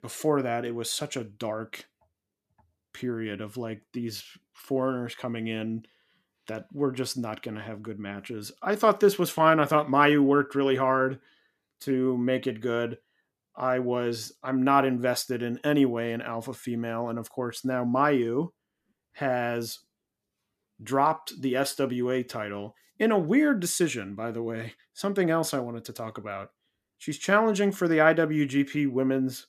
before that it was such a dark period of like these foreigners coming in that we're just not going to have good matches. I thought this was fine. I thought Mayu worked really hard to make it good. I was I'm not invested in any way in Alpha Female and of course now Mayu has dropped the SWA title in a weird decision by the way. Something else I wanted to talk about She's challenging for the IWGP Women's